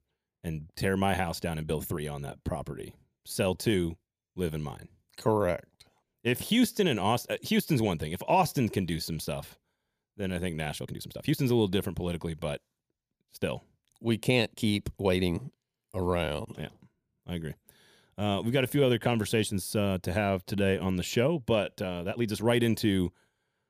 and tear my house down and build three on that property, sell two, live in mine. Correct. If Houston and Austin, Houston's one thing. If Austin can do some stuff, then I think Nashville can do some stuff. Houston's a little different politically, but still, we can't keep waiting around. Yeah, I agree. Uh, we've got a few other conversations uh, to have today on the show, but uh, that leads us right into